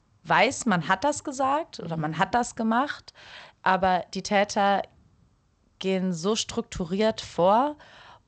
weiß, man hat das gesagt oder man hat das gemacht. Aber die Täter gehen so strukturiert vor